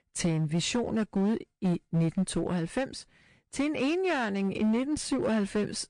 til en vision af Gud i 1992, til en enhjørning i 1997,